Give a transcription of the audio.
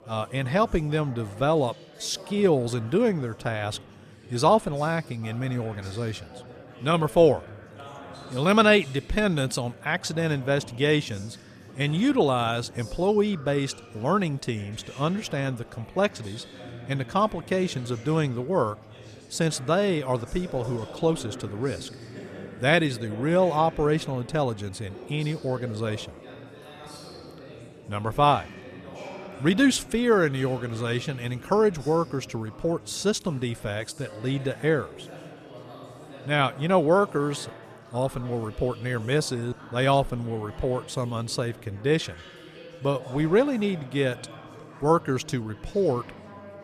uh, and helping them develop skills in doing their task. Is often lacking in many organizations. Number four, eliminate dependence on accident investigations and utilize employee based learning teams to understand the complexities and the complications of doing the work since they are the people who are closest to the risk. That is the real operational intelligence in any organization. Number five, Reduce fear in the organization and encourage workers to report system defects that lead to errors. Now, you know, workers often will report near misses. They often will report some unsafe condition. But we really need to get workers to report